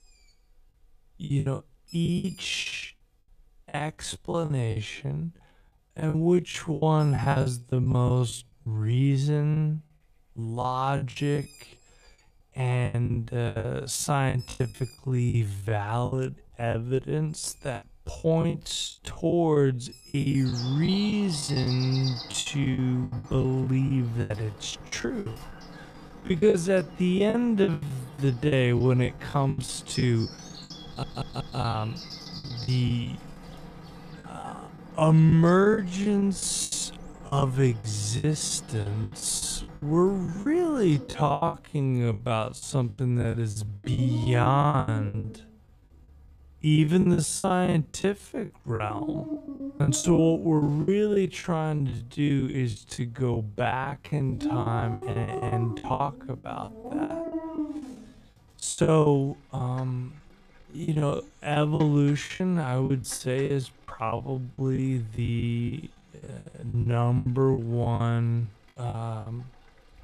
you know, each explanation? And which one has the most reason, logic, and uh, scientifically valid evidence that points towards a reason to believe that it's true, because at the end of the day, when it comes to um, the uh, emergence of existence we're really talking about something that is beyond even the scientific realm, and so what we 're really trying to do is to go back in time and, and talk about that so um You know, evolution, I would say, is probably the uh, number one um,